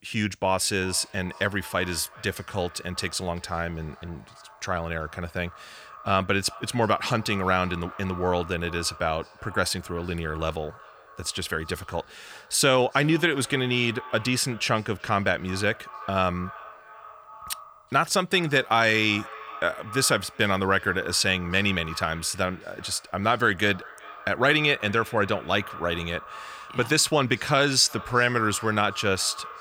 huge bosses. And every fight is difficult and takes a long time, and, and it's trial and error kind of thing. Uh, but it's it's more about hunting around in the in the world than it is about progressing through a linear level. That's just very difficult, so I knew that it was going to need a decent chunk of combat music. Um, not something that I, uh, this I've been on the record as saying many, many times that I'm just I'm not very good at writing it, and therefore I don't like writing it. Yeah. But this one, because the parameters were not just